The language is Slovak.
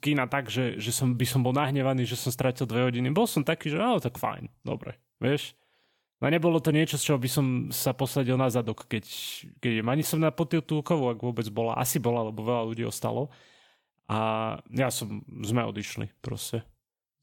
kina tak, že, že, som, by som bol nahnevaný, že som strátil dve hodiny. Bol som taký, že áno, tak fajn, dobre, vieš. No nebolo to niečo, z čoho by som sa posadil na zadok, keď, keď je mani som na potiltúkovú, ak vôbec bola. Asi bola, lebo veľa ľudí ostalo. A ja som, sme odišli proste.